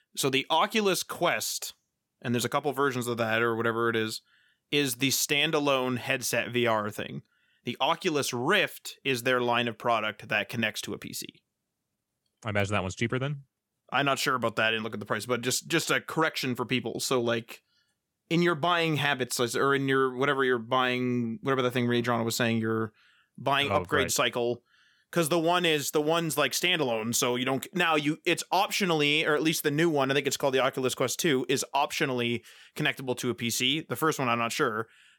So the Oculus Quest, and there's a couple versions of that or whatever it is, is the standalone headset VR thing. The Oculus Rift is their line of product that connects to a PC. I imagine that one's cheaper then. I'm not sure about that and look at the price, but just just a correction for people. So like in your buying habits, or in your whatever you're buying, whatever the thing Dron was saying, you're buying oh, upgrade great. cycle because the one is the one's like standalone so you don't now you it's optionally or at least the new one I think it's called the Oculus Quest two is optionally connectable to a PC. The first one I'm not sure